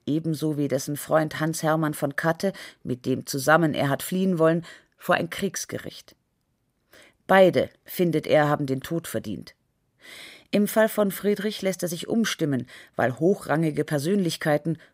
ebenso wie dessen Freund Hans Hermann von Katte, mit dem zusammen er hat fliehen wollen, vor ein Kriegsgericht. Beide, findet er, haben den Tod verdient. Im Fall von Friedrich lässt er sich umstimmen, weil hochrangige Persönlichkeiten,